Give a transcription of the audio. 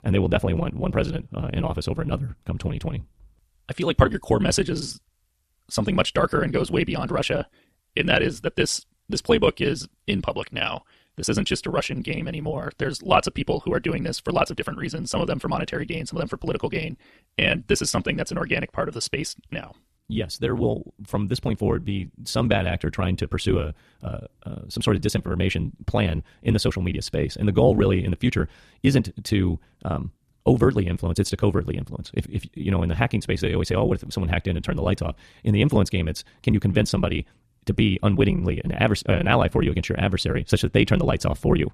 and they will definitely want one president uh, in office over another come 2020. I feel like part of your core message is something much darker and goes way beyond Russia and that is that this this playbook is in public now. This isn't just a Russian game anymore. There's lots of people who are doing this for lots of different reasons, some of them for monetary gain, some of them for political gain. And this is something that's an organic part of the space now. Yes, there will, from this point forward, be some bad actor trying to pursue a uh, uh, some sort of disinformation plan in the social media space. And the goal, really, in the future, isn't to um, overtly influence; it's to covertly influence. If, if you know, in the hacking space, they always say, "Oh, what if someone hacked in and turned the lights off?" In the influence game, it's can you convince somebody to be unwittingly an, adver- uh, an ally for you against your adversary such that they turn the lights off for you.